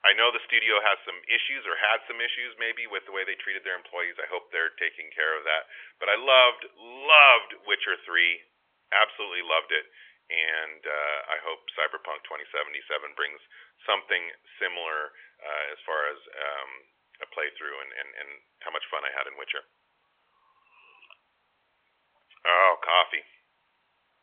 i know the studio has some issues or had some issues maybe with the way they treated their employees i hope they're taking care of that but i loved loved witcher 3 absolutely loved it and uh, i hope cyberpunk 2077 brings something similar uh, as far as um, a playthrough and, and and how much fun i had in witcher oh coffee